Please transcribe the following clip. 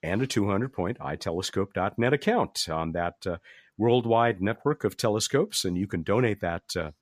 and a 200 point itelescope.net account on that. Uh, Worldwide network of telescopes, and you can donate that uh,